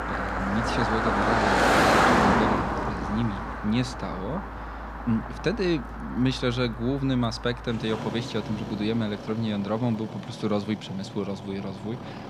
Nic się złego na razie poza Czarnobylem z nimi nie stało. Wtedy myślę, że głównym aspektem tej opowieści o tym, że budujemy elektrownię jądrową, był po prostu rozwój przemysłu, rozwój, rozwój.